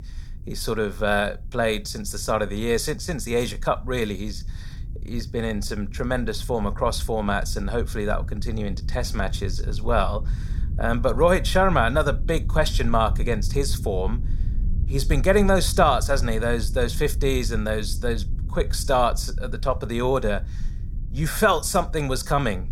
he's sort of uh, played since the start of the year since, since the asia cup really he's he's been in some tremendous form across formats and hopefully that will continue into test matches as well um, but rohit sharma another big question mark against his form he's been getting those starts hasn't he Those those 50s and those those quick starts at the top of the order you felt something was coming